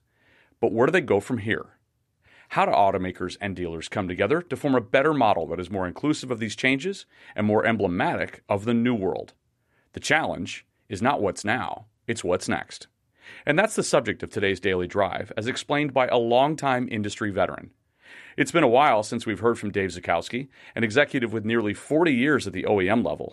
But where do they go from here? How do automakers and dealers come together to form a better model that is more inclusive of these changes and more emblematic of the new world? The challenge is not what's now; it's what's next, and that's the subject of today's Daily Drive, as explained by a longtime industry veteran. It's been a while since we've heard from Dave Zukowski, an executive with nearly forty years at the OEM level,